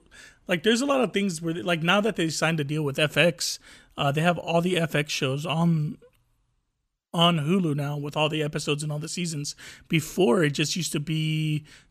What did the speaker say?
like there's a lot of things where they, like now that they signed a deal with fx uh, they have all the fx shows on on Hulu now with all the episodes and all the seasons. Before it just used to be